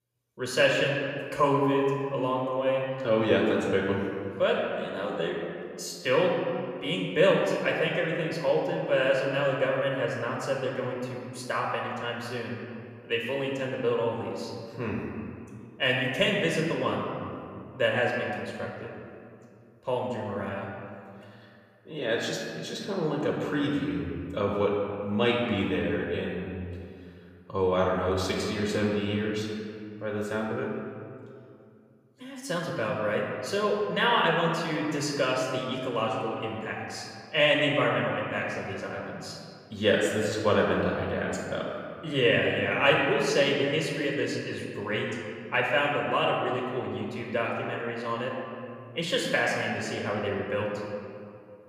recession, COVID along the way. Oh, yeah, that's a big one. But you know, they're still being built. I think everything's halted, but as of now, the government has not said they're going to stop anytime soon. They fully intend to build all these. Hmm. And you can visit the one that has been constructed Palm Dream Mariah yeah it's just it's just kind of like a preview of what might be there in oh i don't know 60 or 70 years by the sound of it that yeah, it sounds about right so now i want to discuss the ecological impacts and the environmental impacts of these islands yes this is what i've been dying to ask about yeah yeah i will say the history of this is great i found a lot of really cool youtube documentaries on it it's just fascinating to see how they were built